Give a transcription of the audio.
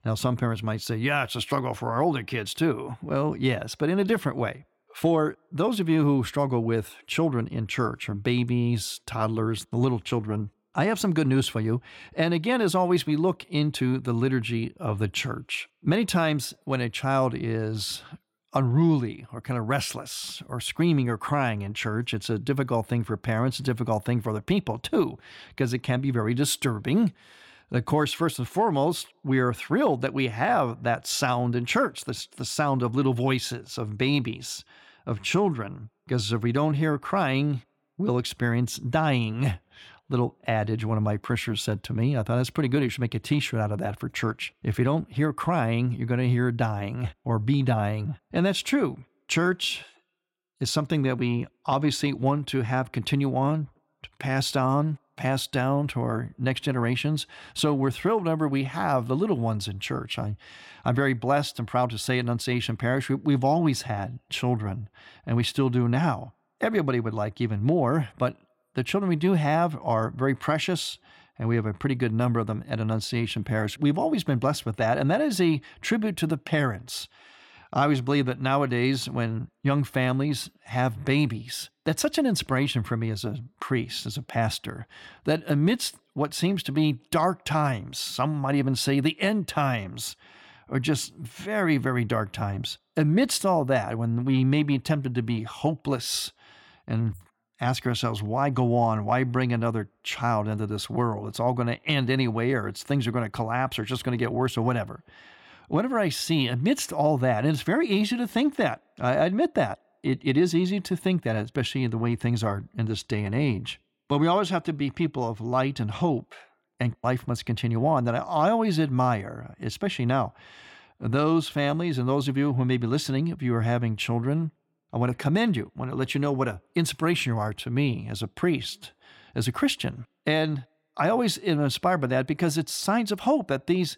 now some parents might say, yeah, it's a struggle for our older kids too well, yes, but in a different way for those of you who struggle with children in church or babies toddlers, the little children, I have some good news for you and again, as always, we look into the liturgy of the church many times when a child is Unruly or kind of restless or screaming or crying in church. It's a difficult thing for parents, a difficult thing for other people too, because it can be very disturbing. And of course, first and foremost, we are thrilled that we have that sound in church, the, the sound of little voices, of babies, of children, because if we don't hear crying, we'll experience dying. Little adage one of my preachers said to me. I thought that's pretty good. You should make a t shirt out of that for church. If you don't hear crying, you're going to hear dying or be dying. And that's true. Church is something that we obviously want to have continue on, passed on, passed down to our next generations. So we're thrilled whenever we have the little ones in church. I, I'm very blessed and proud to say at Annunciation Parish, we, we've always had children and we still do now. Everybody would like even more, but the children we do have are very precious, and we have a pretty good number of them at Annunciation Parish. We've always been blessed with that, and that is a tribute to the parents. I always believe that nowadays, when young families have babies, that's such an inspiration for me as a priest, as a pastor, that amidst what seems to be dark times, some might even say the end times, or just very, very dark times, amidst all that, when we may be tempted to be hopeless and Ask ourselves, why go on? Why bring another child into this world? It's all going to end anyway, or it's, things are going to collapse, or it's just going to get worse, or whatever. Whatever I see amidst all that, and it's very easy to think that. I admit that. It, it is easy to think that, especially in the way things are in this day and age. But we always have to be people of light and hope, and life must continue on. That I always admire, especially now, those families and those of you who may be listening, if you are having children. I want to commend you. I want to let you know what an inspiration you are to me as a priest, as a Christian. And I always am inspired by that because it's signs of hope that these